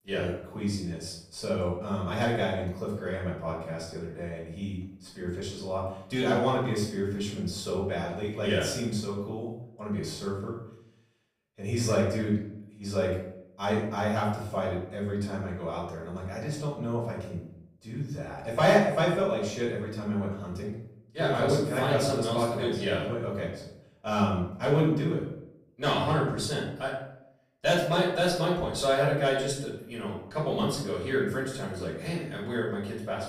Yeah. The queasiness. So, um, I had a guy named Cliff Gray on my podcast the other day and he spearfishes a lot. Dude, I want to be a spear fisherman so badly. Like, yeah. it seems so cool. I want to be a surfer. And he's like, dude, he's like, I, I have to fight it every time I go out there. And I'm like, I just don't know if I can do that. If I, if I felt like shit every time I went hunting, yeah, yeah I, I would find I something else to do. Yeah. By the way? Okay. So, um, I wouldn't do it. No, 100%. I, that's my, that's my point. So I had a guy just, you know, a couple months ago here in Frenchtown, he's like, Hey man, we're at my kid's